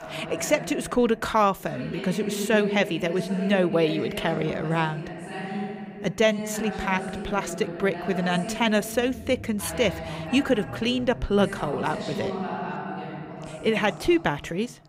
Except it was called a car phone because it was so heavy there was no way you would carry it around. A densely packed plastic brick with an antenna so thick and stiff you could have cleaned a plug hole out with it. It had two batteries,